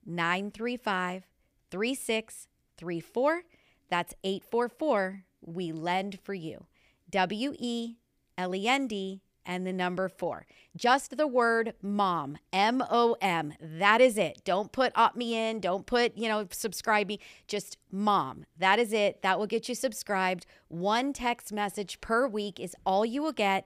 3634. That's 844 we lend for you. W E L E N D and the number four just the word mom m-o-m that is it don't put opt me in don't put you know subscribe me just mom that is it that will get you subscribed one text message per week is all you will get